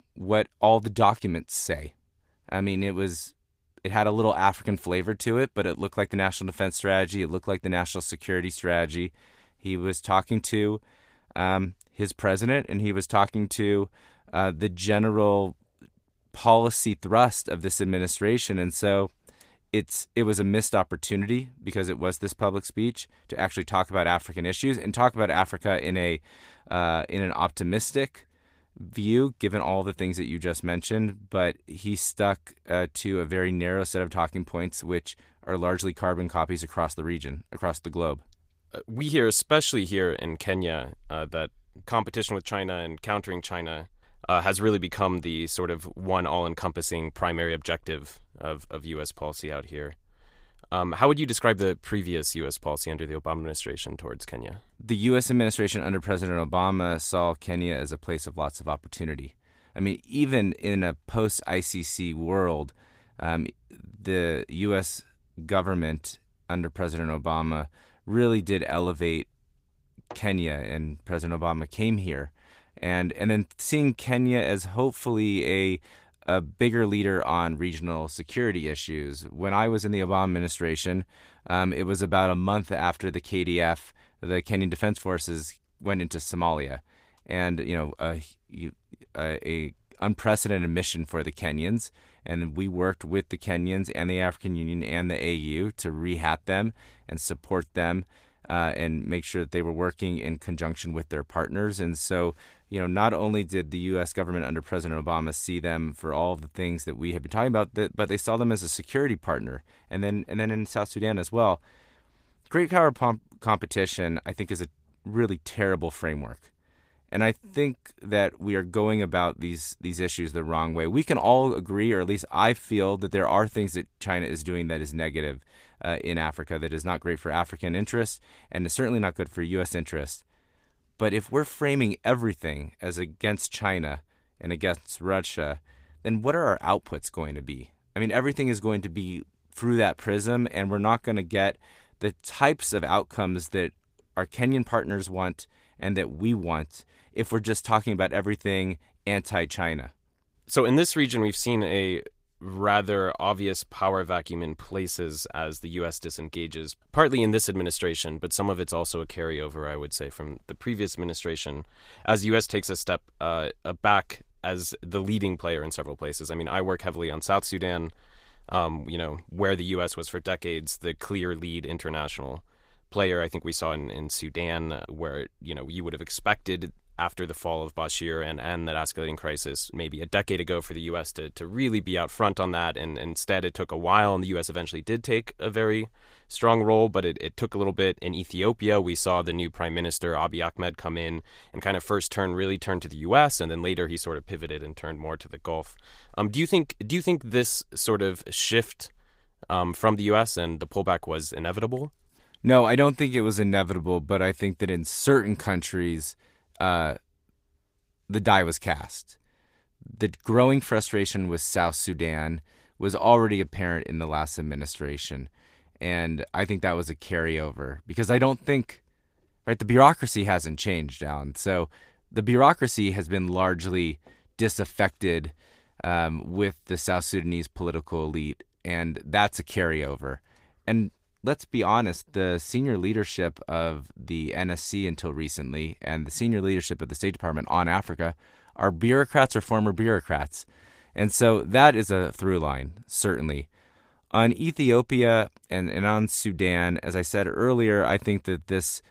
what all the documents say. I mean, it was. It had a little African flavor to it, but it looked like the national defense strategy. It looked like the national security strategy. He was talking to um, his president, and he was talking to uh, the general policy thrust of this administration. And so, it's it was a missed opportunity because it was this public speech to actually talk about African issues and talk about Africa in a uh, in an optimistic. View given all the things that you just mentioned, but he stuck uh, to a very narrow set of talking points which are largely carbon copies across the region, across the globe. Uh, we hear, especially here in Kenya, uh, that competition with China and countering China uh, has really become the sort of one all encompassing primary objective of, of U.S. policy out here. Um, how would you describe the previous U.S. policy under the Obama administration towards Kenya? The U.S. administration under President Obama saw Kenya as a place of lots of opportunity. I mean, even in a post-ICC world, um, the U.S. government under President Obama really did elevate Kenya, and President Obama came here, and and then seeing Kenya as hopefully a a bigger leader on regional security issues. When I was in the Obama administration, um, it was about a month after the KDF, the Kenyan Defense Forces, went into Somalia, and you know a, a, a unprecedented mission for the Kenyans. And we worked with the Kenyans and the African Union and the AU to rehat them and support them. Uh, and make sure that they were working in conjunction with their partners and so you know not only did the us government under president obama see them for all of the things that we have been talking about but they saw them as a security partner and then and then in south sudan as well great power p- competition i think is a really terrible framework and i think that we are going about these these issues the wrong way we can all agree or at least i feel that there are things that china is doing that is negative uh, in africa that is not great for african interests and is certainly not good for us interest but if we're framing everything as against china and against russia then what are our outputs going to be i mean everything is going to be through that prism and we're not going to get the types of outcomes that our kenyan partners want and that we want if we're just talking about everything anti-china so in this region we've seen a rather obvious power vacuum in places as the u.s. disengages, partly in this administration, but some of it's also a carryover, i would say, from the previous administration as the u.s. takes a step uh, back as the leading player in several places. i mean, i work heavily on south sudan, um, you know, where the u.s. was for decades the clear lead international. Player, I think we saw in, in Sudan where you know you would have expected after the fall of Bashir and, and that escalating crisis maybe a decade ago for the U.S. To, to really be out front on that, and instead it took a while. And the U.S. eventually did take a very strong role, but it, it took a little bit in Ethiopia. We saw the new prime minister Abiy Ahmed come in and kind of first turn really turn to the U.S. and then later he sort of pivoted and turned more to the Gulf. Um, do you think do you think this sort of shift um, from the U.S. and the pullback was inevitable? No I don't think it was inevitable, but I think that in certain countries uh, the die was cast the growing frustration with South Sudan was already apparent in the last administration and I think that was a carryover because I don't think right the bureaucracy hasn't changed Alan so the bureaucracy has been largely disaffected um, with the South Sudanese political elite, and that's a carryover and Let's be honest, the senior leadership of the NSC until recently and the senior leadership of the State Department on Africa are bureaucrats or former bureaucrats. And so that is a through line, certainly. On Ethiopia and, and on Sudan, as I said earlier, I think that this